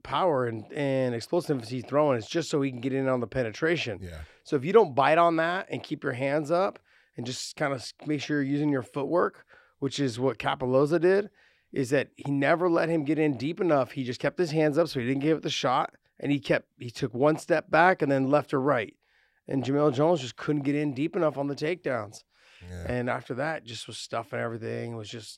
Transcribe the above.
power and and explosiveness he's throwing is just so he can get in on the penetration yeah so if you don't bite on that and keep your hands up and just kind of make sure you're using your footwork which is what capoloza did is that he never let him get in deep enough he just kept his hands up so he didn't give it the shot and he kept. He took one step back and then left or right, and Jamel Jones just couldn't get in deep enough on the takedowns. Yeah. And after that, just was stuff and everything it was just